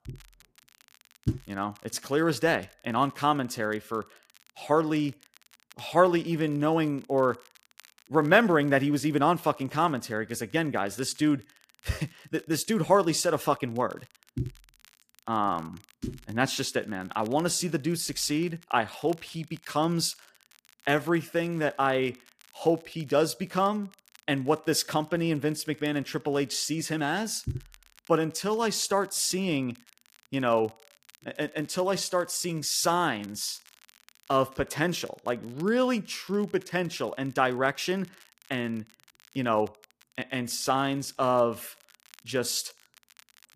You know, it's clear as day. And on commentary for hardly hardly even knowing or remembering that he was even on fucking commentary because again, guys, this dude this dude hardly said a fucking word. Um and that's just it, man. I want to see the dude succeed. I hope he becomes everything that I Hope he does become and what this company and Vince McMahon and Triple H sees him as, but until I start seeing you know a- until I start seeing signs of potential like really true potential and direction and you know and signs of just